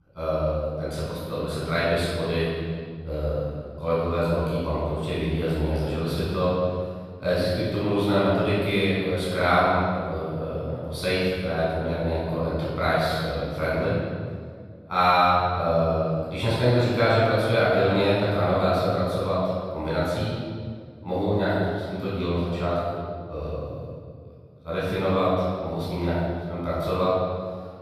k ten se postavili se triby, skvody, kolegové z velkých bank to určitě vědí a znamená zažili si to. Existují k tomu různé metodiky, jako je Scrum nebo, nebo Safe, která je poměrně jako enterprise friendly. A když dneska někdo říká, že pracuje agilně, tak ano, dá se pracovat v kombinací. Mohu nějakým způsobem to dílo na začátku zadefinovat, mohu s ním nějakým způsobem pracovat